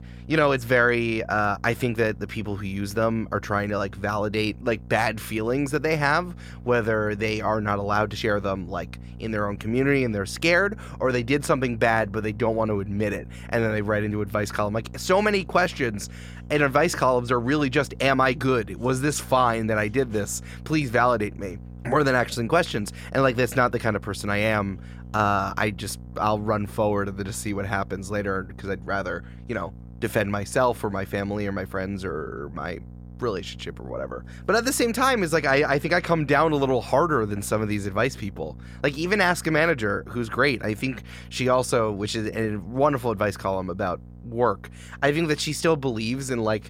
you know, it's very, uh, I think that the people who use them are trying to like validate like bad feelings that they have, whether they are not allowed to share them like in their own community and they're scared or they did something bad but they don't want to admit it and then they write into advice. Column. Like so many questions and advice columns are really just, am I good? Was this fine that I did this? Please validate me. More than asking questions. And like that's not the kind of person I am. Uh, I just I'll run forward to see what happens later because I'd rather, you know, defend myself or my family or my friends or my relationship or whatever. But at the same time, it's like I, I think I come down a little harder than some of these advice people. Like, even ask a manager who's great. I think she also, which is a wonderful advice column about work. I think that she still believes in like